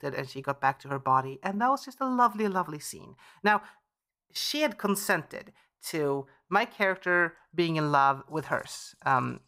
and she got back to her body. And that was just a lovely, lovely scene. Now, she had consented to my character being in love with hers, um,